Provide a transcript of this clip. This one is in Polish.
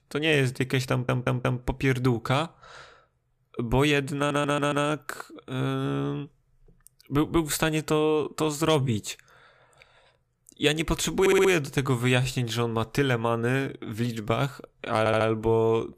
To nie jest jakaś tam popierdółka, bo jednak y, był, był w stanie to, to zrobić. Ja nie potrzebuję do tego wyjaśnić, że on ma tyle many w liczbach albo